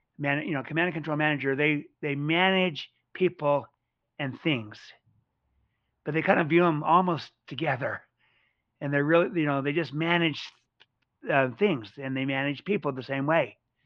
man, you know command and control manager they they manage people and things but they kind of view them almost together and they're really you know they just manage uh, things and they manage people the same way